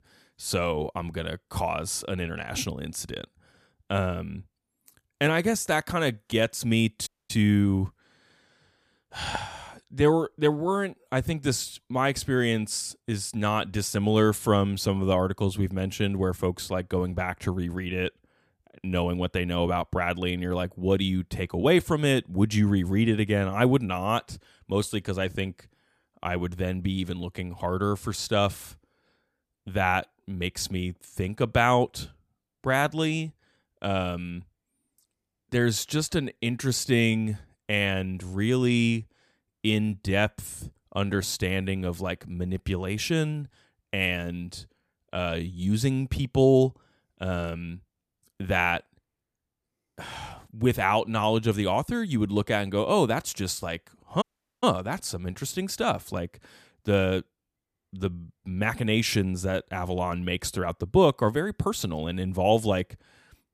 So I'm going to cause an international incident. Um, and I guess that kind of gets me to there were there weren't I think this my experience is not dissimilar from some of the articles we've mentioned where folks like going back to reread it knowing what they know about Bradley and you're like what do you take away from it would you reread it again I would not mostly cuz I think I would then be even looking harder for stuff that makes me think about Bradley um there's just an interesting and really in-depth understanding of like manipulation and uh, using people um, that, without knowledge of the author, you would look at and go, "Oh, that's just like, huh? That's some interesting stuff." Like the the machinations that Avalon makes throughout the book are very personal and involve like